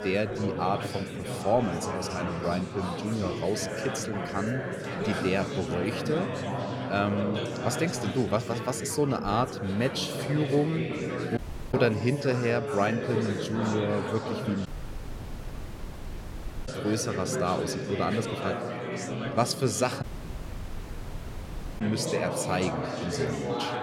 der die Art von Performance aus einem Brian Pillman Jr. rauskitzeln kann, die der bräuchte. Ähm, was denkst denn du? Was, was, was ist so eine Art Matchführung, wo dann hinterher Brian Pillman Jr. wirklich wie ein größerer Star aussieht? Oder anders gefragt. Was für Sachen müsste er zeigen in so einem Match?